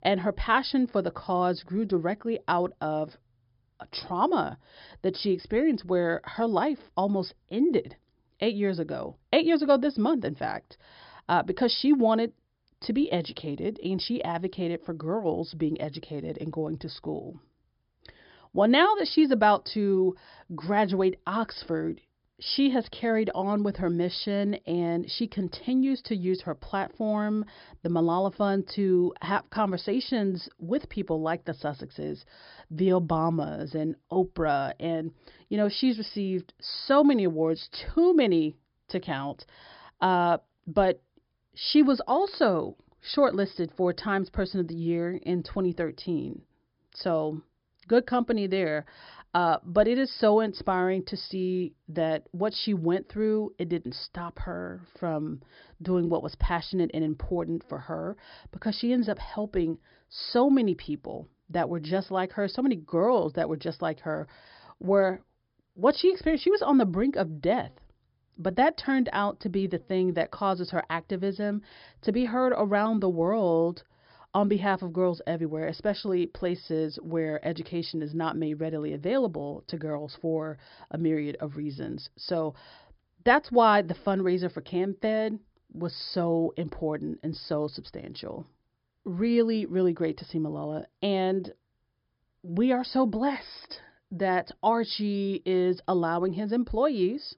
And her passion for the cause grew directly out of a trauma that she experienced where her life almost ended eight years ago, eight years ago this month, in fact, uh, because she wanted to be educated and she advocated for girls being educated and going to school well now that she's about to graduate oxford she has carried on with her mission and she continues to use her platform the malala fund to have conversations with people like the sussexes the obamas and oprah and you know she's received so many awards too many to count uh, but she was also shortlisted for times person of the year in 2013 so Good company there. Uh, but it is so inspiring to see that what she went through, it didn't stop her from doing what was passionate and important for her because she ends up helping so many people that were just like her, so many girls that were just like her, where what she experienced, she was on the brink of death. But that turned out to be the thing that causes her activism to be heard around the world. On behalf of girls everywhere, especially places where education is not made readily available to girls for a myriad of reasons. So that's why the fundraiser for CamFed was so important and so substantial. Really, really great to see Malala. And we are so blessed that Archie is allowing his employees,